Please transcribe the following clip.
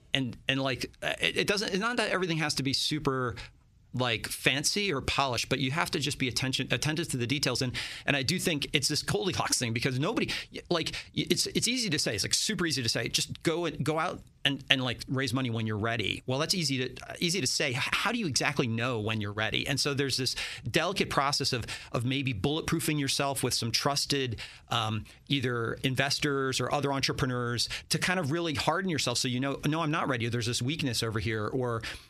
and, and like, it, it doesn't, it's not that everything has to be super like fancy or polished, but you have to just be attention, attentive to the details. And, and I do think it's this Goldilocks thing because nobody like it's, it's easy to say, it's like super easy to say, just go and, go out, and, and like raise money when you're ready well that's easy to, easy to say how do you exactly know when you're ready and so there's this delicate process of of maybe bulletproofing yourself with some trusted um, either investors or other entrepreneurs to kind of really harden yourself so you know no i'm not ready there's this weakness over here or